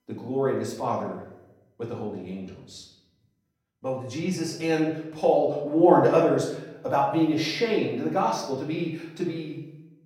the glory of his Father." With the holy angels. Both Jesus and Paul warned others about being ashamed of the gospel, to be, to be